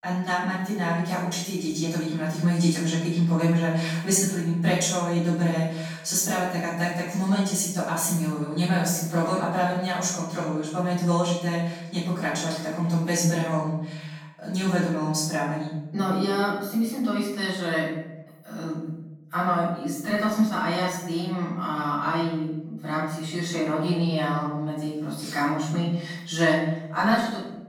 na, mať tie návyky a učiť deti, ja to vidím na tých mojich deťoch, že keď im poviem, že vysvetlím im prečo je dobré sa správať tak a tak, tak, tak v momente si to asimilujú, nemajú s tým problém a práve mňa už kontrolujú, Už bolo dôležité nepokračovať v takom tom bezbrehom neuvedomelom správaní. No ja si myslím to isté, že e, áno, stretla som sa aj ja s tým, a aj v rámci širšej rodiny alebo medzi proste kamošmi, že a na čo to